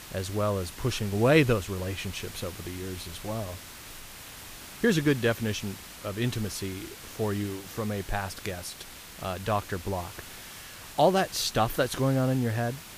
as well as pushing away those relationships over the years as well. Here's a good definition. Of intimacy for you from a past guest, uh, Doctor Block, all that stuff that's going on in your head